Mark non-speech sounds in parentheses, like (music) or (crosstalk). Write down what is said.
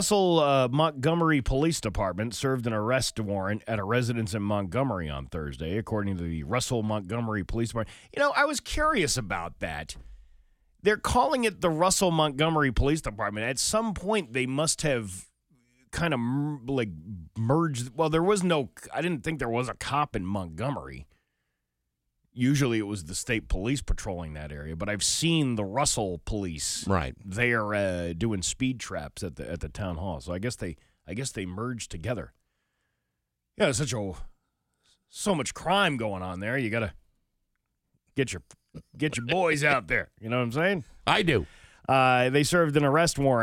uh, Montgomery Police Department served an arrest warrant at a residence in Montgomery on Thursday, according to the Russell Montgomery Police Department. You know, I was curious about that. They're calling it the Russell Montgomery Police Department. At some point, they must have kind of like merged well there was no I didn't think there was a cop in Montgomery usually it was the state police patrolling that area but I've seen the Russell police right they're uh, doing speed traps at the at the town hall so I guess they I guess they merged together yeah there's such a so much crime going on there you got to get your get your (laughs) boys out there you know what I'm saying i do uh, they served an arrest